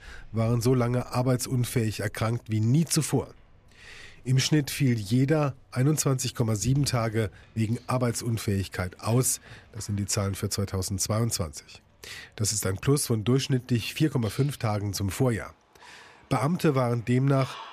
waren so lange arbeitsunfähig erkrankt wie nie zuvor. Im Schnitt fiel jeder 21,7 Tage wegen Arbeitsunfähigkeit aus. Das sind die Zahlen für 2022. Das ist ein Plus von durchschnittlich 4,5 Tagen zum Vorjahr. Beamte waren demnach